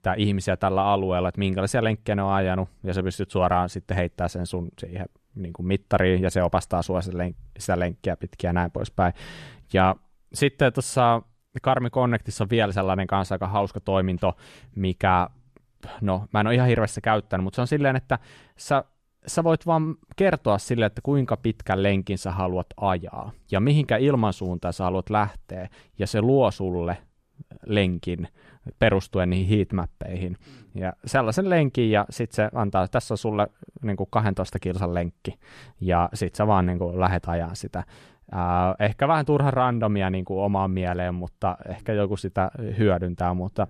ihmisiä tällä alueella, että minkälaisia lenkkejä ne on ajanut, ja sä pystyt suoraan sitten heittämään sen sun siihen niin mittari, ja se opastaa sua sitä lenkkiä pitkiä ja näin poispäin. Ja sitten tuossa Connectissa on vielä sellainen kanssa aika hauska toiminto, mikä, no mä en ole ihan hirveästi käyttänyt, mutta se on silleen, että sä, sä voit vaan kertoa sille, että kuinka pitkän lenkin sä haluat ajaa, ja mihinkä ilmansuunta sä haluat lähteä, ja se luo sulle lenkin perustuen niihin heatmappeihin. Ja sellaisen lenkin, ja sit se antaa, tässä on sulle niinku 12 kilsan lenkki, ja sitten sä vaan niinku lähet ajaa sitä. Ehkä vähän turha randomia niinku omaan mieleen, mutta ehkä joku sitä hyödyntää, mutta